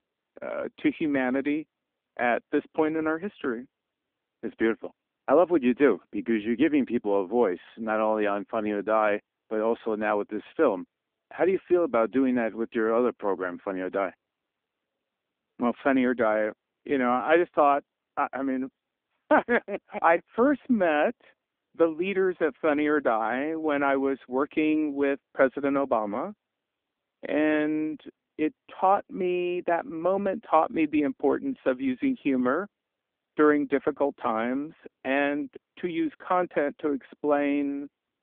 to humanity at this point in our history. It's beautiful. I love what you do because you're giving people a voice, not only on Funny or Die, but also now with this film. How do you feel about doing that with your other program, Funny or Die? Well, Funny or Die, you know, I just thought, I, I mean. I first met the leaders at Funny or Die when I was working with President Obama. And it taught me that moment taught me the importance of using humor during difficult times and to use content to explain